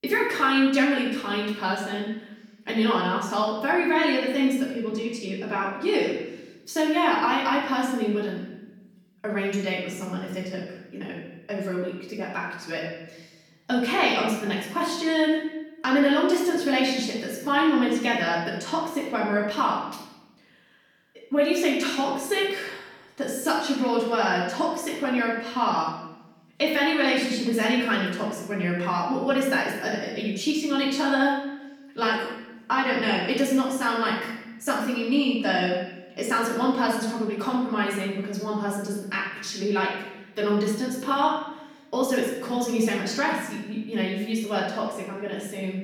If you're a kind, generally kind person and you're not an asshole, very rarely are the things that people do to you about you. So yeah, I, I personally wouldn't arrange a date with someone if they took, you know, over a week to get back to it. Okay, on to the next question. I'm in a long distance relationship that's fine when we're together, but toxic when we're apart. When you say toxic, that's such a broad word. Toxic when you're apart. If any relationship is any kind of toxic when you're apart, what, what is that? Is, are, are you cheating on each other? Like, I don't know. It does not sound like something you need, though it sounds like one person's probably compromising because one person doesn't actually like the long distance part also it's causing you so much stress you, you, you know you've used the word toxic i'm going to assume